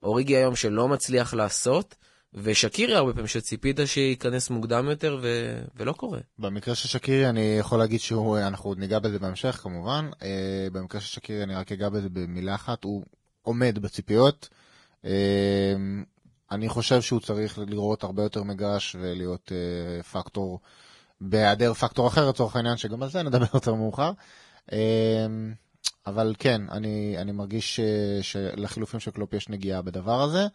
אוריגי היום שלא מצליח לעשות. ושקירי, הרבה פעמים שציפית שייכנס מוקדם יותר, ולא קורה. במקרה של שקירי, אני יכול להגיד שאנחנו עוד ניגע בזה בהמשך, כמובן. במקרה של שקירי, אני רק אגע בזה במילה אחת. הוא עומד בציפיות. אני חושב שהוא צריך לראות הרבה יותר מגעש ולהיות פקטור, בהיעדר פקטור אחר, לצורך העניין, שגם על זה נדבר יותר מאוחר. אבל כן, אני, אני מרגיש ש, שלחילופים של קלופ יש נגיעה בדבר הזה.